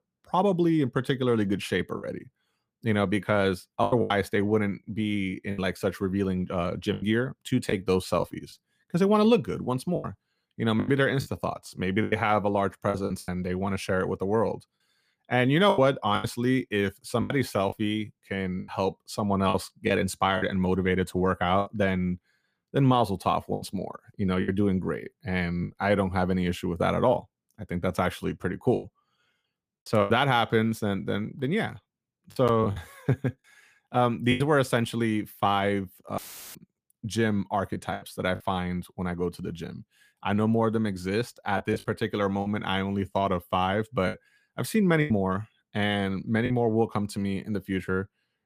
probably in particularly good shape already, you know, because otherwise they wouldn't be in like such revealing uh, gym gear to take those selfies because they want to look good once more, you know. Maybe they're Insta thoughts. Maybe they have a large presence and they want to share it with the world. And you know what? Honestly, if somebody's selfie can help someone else get inspired and motivated to work out, then then mouths will once more. You know, you're doing great, and I don't have any issue with that at all. I think that's actually pretty cool. So if that happens, then then then yeah. So um, these were essentially five um, gym archetypes that I find when I go to the gym. I know more of them exist at this particular moment. I only thought of five, but. I've seen many more and many more will come to me in the future.